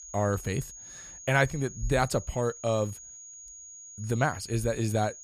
our faith and i think that that's a part of the mass is that is that